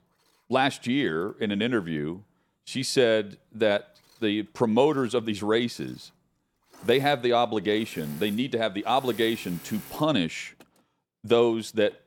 last year, in an interview she said that the promoters of these races they have the obligation they need to have the obligation to punish those that